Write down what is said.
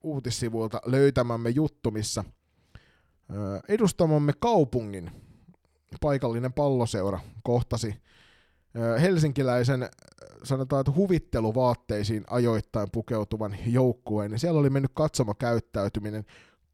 uutissivuilta löytämämme juttu, missä ö, edustamamme kaupungin, paikallinen palloseura kohtasi helsinkiläisen, sanotaan, että huvitteluvaatteisiin ajoittain pukeutuvan joukkueen, niin siellä oli mennyt katsoma käyttäytyminen